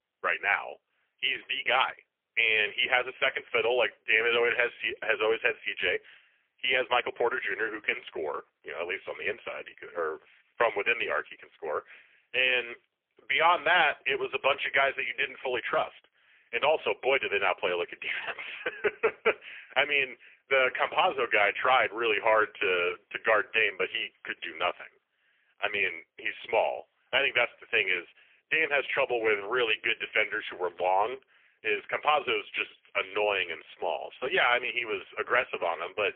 right now. He's the guy. And he has a second fiddle, like damn it, Oh, has, it has always had CJ. He has Michael Porter Jr., who can score, you know, at least on the inside he can, or from within the arc, he can score. And beyond that, it was a bunch of guys that you didn't fully trust. And also, boy, did they now play a lick of defense. I mean, the Campazzo guy tried really hard to, to guard Dame, but he could do nothing. I mean, he's small. I think that's the thing: is Dame has trouble with really good defenders who were long. Is Camposo's just annoying and small? So yeah, I mean he was aggressive on him, but